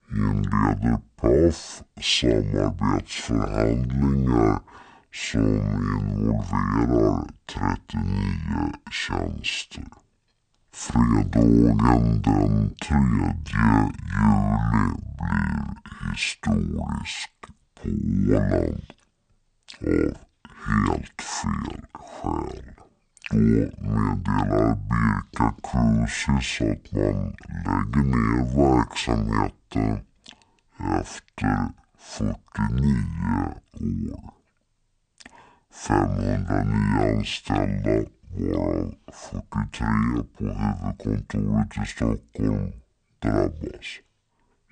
inleder PAF samarbetsförhandlingar som involverar 39 tjänster. Fredagen den 3 juli blir historisk på Åland. Av helt fel skäl. Då meddelar Birka Cruises att man lägger ner verksamheten efter 49 år. 509 anställda varav 43 på huvudkontoret i Stockholm drabbas.